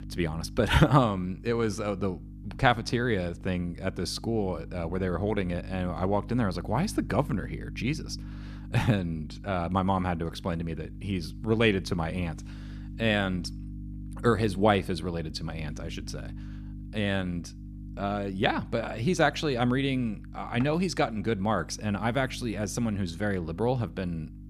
to be honest but um it was uh, the cafeteria thing at the school uh, where they were holding it and I walked in there I was like why is the governor here Jesus and uh, my mom had to explain to me that he's related to my aunt and or his wife is related to my aunt I should say and uh, yeah, but he's actually. I'm reading. I know he's gotten good marks, and I've actually, as someone who's very liberal, have been